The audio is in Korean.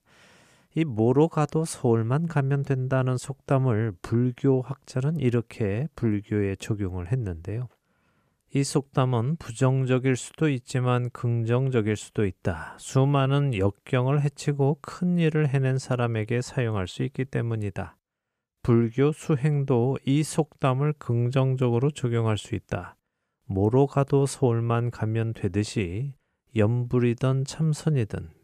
이 뭐로 가도 서울만 가면 된다는 속담을 불교학자는 이렇게 불교에 적용을 했는데요. 이 속담은 부정적일 수도 있지만 긍정적일 수도 있다. 수많은 역경을 해치고 큰 일을 해낸 사람에게 사용할 수 있기 때문이다. 불교 수행도 이 속담을 긍정적으로 적용할 수 있다. 뭐로 가도 서울만 가면 되듯이 연불이든 참선이든